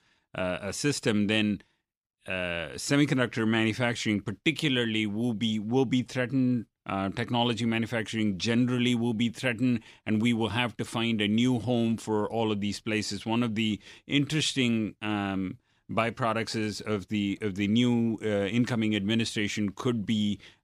a system, then, uh, semiconductor manufacturing, particularly, will be will be threatened. Uh, technology manufacturing generally will be threatened, and we will have to find a new home for all of these places. One of the interesting um, byproducts is of the of the new uh, incoming administration could be